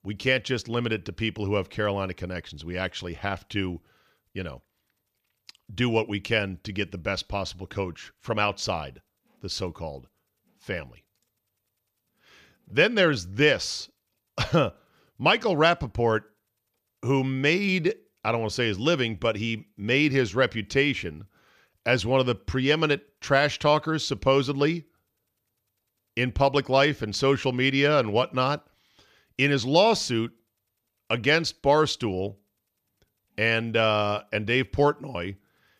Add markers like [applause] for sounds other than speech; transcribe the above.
We can't just limit it to people who have Carolina connections. We actually have to, you know, do what we can to get the best possible coach from outside the so called family. Then there's this [laughs] Michael Rappaport, who made, I don't want to say his living, but he made his reputation as one of the preeminent trash talkers, supposedly. In public life and social media and whatnot, in his lawsuit against Barstool and uh, and Dave Portnoy,